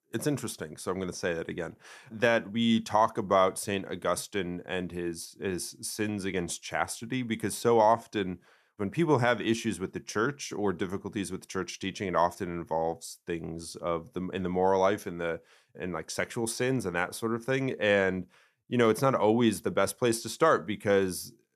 it's interesting so i'm going to say it again that we talk about saint augustine and his, his sins against chastity because so often when people have issues with the church or difficulties with church teaching it often involves things of the in the moral life and the and like sexual sins and that sort of thing and you know it's not always the best place to start because